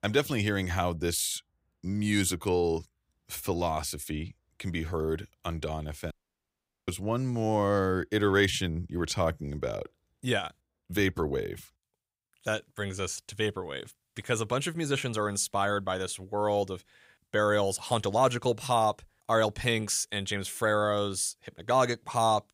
I'm definitely hearing how this musical. Philosophy can be heard on Dawn FM, was one more iteration you were talking about. Yeah, Vaporwave. That brings us to Vaporwave because a bunch of musicians are inspired by this world of Burial's hauntological pop, Ariel Pink's, and James Frero's hypnagogic pop,